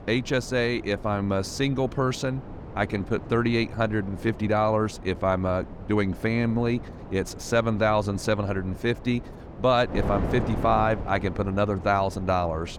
HSA, if I'm a single person, I can put $3,850 if I'm uh, doing family. It's 7750 But if I'm 55, I can put another